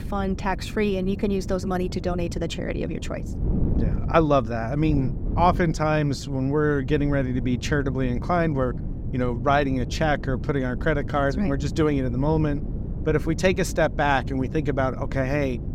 fund tax- free, and you can use those money to donate to the charity of your choice, yeah, I love that. I mean, oftentimes when we're getting ready to be charitably inclined, we're you know writing a check or putting our credit cards, right. and we're just doing it in the moment. But if we take a step back and we think about, okay, hey,